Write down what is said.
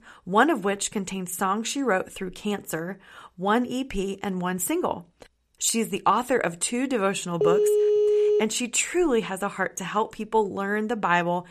one of which contains songs she wrote through cancer, one EP and one single. She is the author of two devotional books and she truly has a heart to help people learn the bible